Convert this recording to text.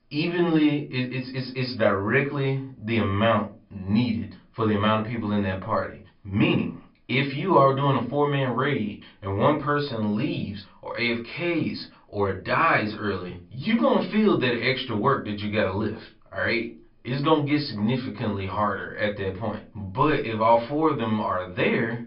evenly it's, it's it's directly the amount needed for the amount of people in that party meaning if you are doing a four-man raid and one person leaves or afks or dies early you're gonna feel that extra work that you gotta lift all right it's gonna get significantly harder at that point but if all four of them are there